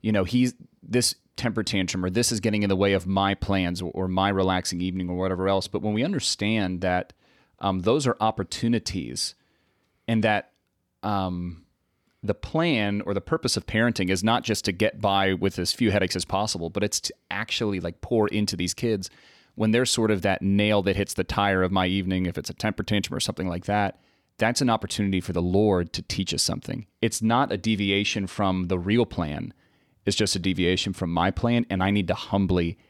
you know, he's this temper tantrum, or this is getting in the way of my plans or, or my relaxing evening or whatever else. But when we understand that um, those are opportunities and that um, the plan or the purpose of parenting is not just to get by with as few headaches as possible, but it's to actually like pour into these kids when they're sort of that nail that hits the tire of my evening, if it's a temper tantrum or something like that, that's an opportunity for the Lord to teach us something. It's not a deviation from the real plan it's just a deviation from my plan and i need to humbly